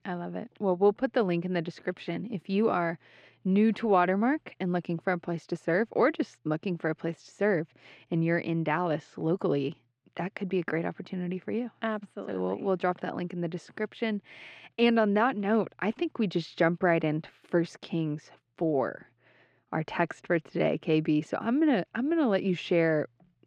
I love it. Well, we'll put the link in the description. If you are new to Watermark and looking for a place to serve, or just looking for a place to serve, and you're in Dallas locally, that could be a great opportunity for you. Absolutely. So we'll, we'll drop that link in the description. And on that note, I think we just jump right into First Kings four our text for today, KB. So I'm going to I'm going to let you share